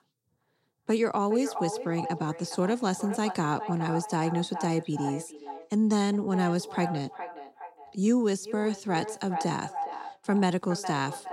but you're always whispering about the sort of lessons I got when I was diagnosed with diabetes and then when I was pregnant. You whisper threats of death from medical staff